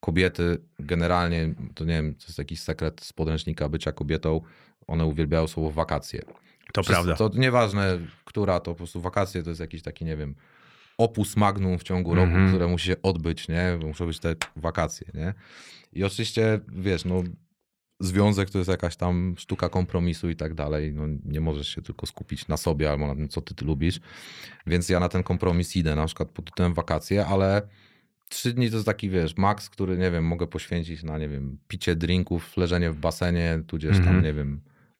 kobiety generalnie, to nie wiem, to jest jakiś sekret z podręcznika bycia kobietą one uwielbiają słowo wakacje. To, prawda. to nieważne, która, to po prostu wakacje to jest jakiś taki, nie wiem, opus magnum w ciągu mm-hmm. roku, które musi się odbyć, nie? Muszą być te wakacje, nie? I oczywiście wiesz, no, związek to jest jakaś tam sztuka kompromisu i tak dalej, no, nie możesz się tylko skupić na sobie albo na tym, co ty ty lubisz. Więc ja na ten kompromis idę, na przykład pod tytułem wakacje, ale trzy dni to jest taki, wiesz, maks, który, nie wiem, mogę poświęcić na, nie wiem, picie drinków, leżenie w basenie, tudzież mm-hmm. tam, nie wiem.